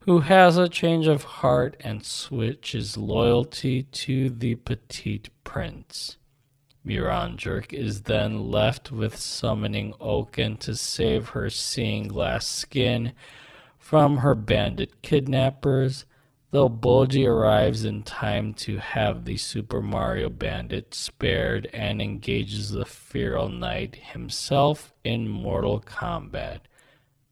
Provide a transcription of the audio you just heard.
who has a change of heart and switches loyalty to the petite Prince. Miranjurk is then left with summoning Oken to save her seeing glass skin from her bandit kidnappers, though Boji arrives in time to have the Super Mario Bandit spared and engages the Feral Knight himself in mortal combat.